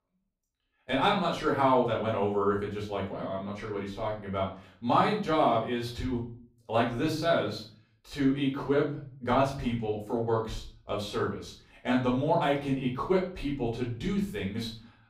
And I'm not sure how that went over, if it just like, well, I'm not sure what he's talking about. My job is to, like this says, to equip God's people for works of service. And the more I can equip people to do things,